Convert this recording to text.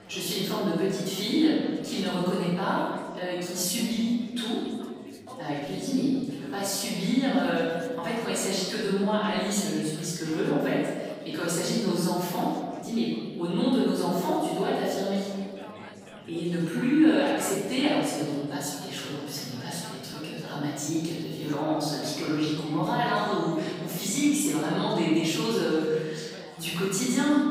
je suis une forme de petite fille qu'il ne reconnaît pas, euh, qui subit tout je euh, lui il dit « mais tu ne peux pas subir euh, en fait quand il s'agit que de moi Alice je subis ce que je veux en fait, mais quand il s'agit de nos enfants il dit mais au nom de nos enfants tu dois t'affirmer. Et ne plus accepter. Alors c'est, on n'est pas sur des choses. En plus, on n'est pas sur des trucs dramatiques, de violence psychologique ou morale hein, ou, ou physique. C'est vraiment des, des choses du quotidien.